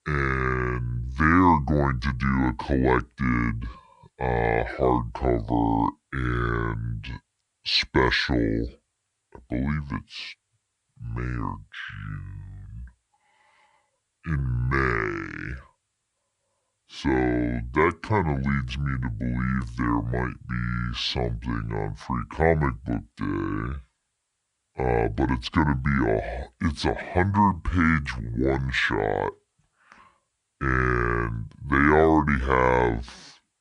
and they're going to do a collected uh, hardcover and special i believe it's may or june in may so that kind of leads me to believe there might be something on free comic book day uh, but it's going to be a it's a 100 page one shot and they already have